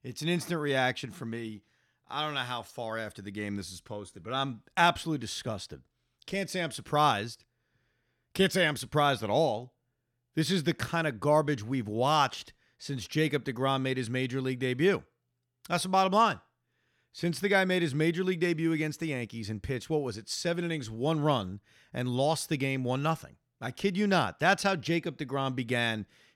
it's an instant reaction for me. I don't know how far after the game this is posted, but I'm absolutely disgusted. Can't say I'm surprised. Can't say I'm surprised at all. This is the kind of garbage we've watched since Jacob Degrom made his major league debut. That's the bottom line. Since the guy made his major league debut against the Yankees and pitched, what was it, seven innings, one run, and lost the game, one nothing. I kid you not. That's how Jacob DeGrom began